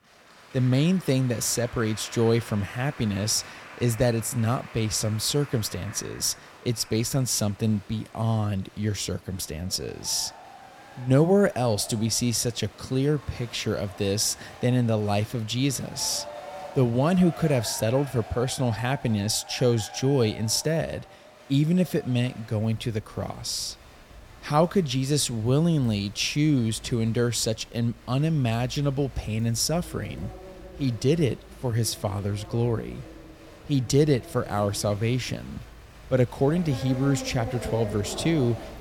The main thing that separates joy from happiness is that it's not based on circumstances, it's based on something beyond your circumstances. Nowhere else do we see such a clear picture of this than in the life of Jesus. The one who could have settled for personal happiness chose joy instead, even if it meant going to the cross. How could Jesus willingly choose to endure such an unimaginable pain and suffering? He did it for his Father's glory. He did it for our salvation. But according to Hebrews chapter 12, verse 2,